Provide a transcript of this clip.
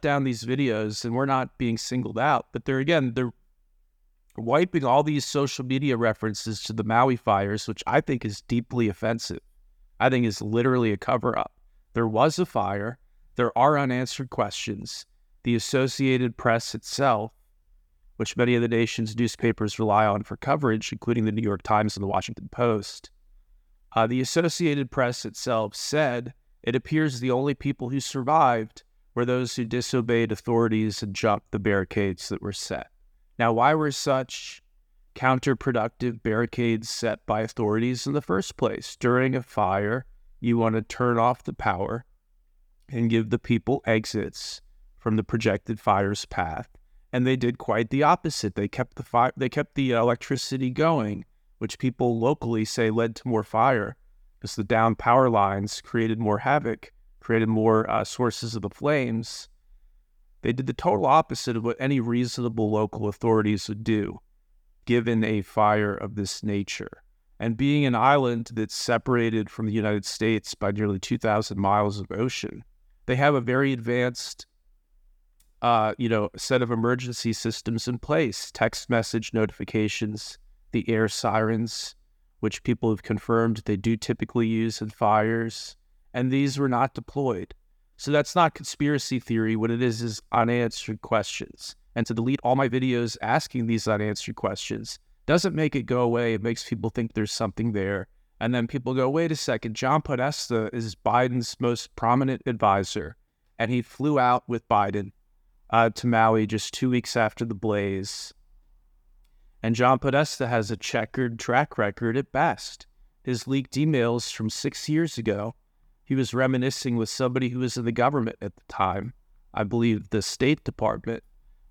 down these videos, and we're not being singled out. But they're again, they're wiping all these social media references to the Maui fires, which I think is deeply offensive. I think is literally a cover up. There was a fire, there are unanswered questions. The Associated Press itself, which many of the nation's newspapers rely on for coverage, including the New York Times and the Washington Post, uh, the Associated Press itself said it appears the only people who survived were those who disobeyed authorities and jumped the barricades that were set. Now, why were such counterproductive barricades set by authorities in the first place? During a fire, you want to turn off the power and give the people exits from the projected fire's path and they did quite the opposite they kept the fire they kept the electricity going which people locally say led to more fire because the down power lines created more havoc created more uh, sources of the flames they did the total opposite of what any reasonable local authorities would do given a fire of this nature and being an island that's separated from the United States by nearly 2000 miles of ocean they have a very advanced You know, a set of emergency systems in place, text message notifications, the air sirens, which people have confirmed they do typically use in fires. And these were not deployed. So that's not conspiracy theory. What it is is unanswered questions. And to delete all my videos asking these unanswered questions doesn't make it go away. It makes people think there's something there. And then people go, wait a second, John Podesta is Biden's most prominent advisor. And he flew out with Biden. Uh, to Maui just two weeks after the blaze. And John Podesta has a checkered track record at best. His leaked emails from six years ago, he was reminiscing with somebody who was in the government at the time, I believe the State Department,